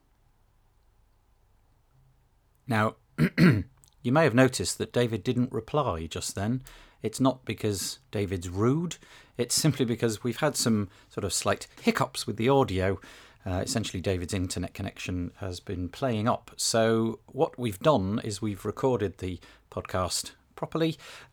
Now, you may have noticed that David didn't reply just then. It's not because David's rude, it's simply because we've had some sort of slight hiccups with the audio. Uh, essentially, David's internet connection has been playing up. So, what we've done is we've recorded the podcast properly,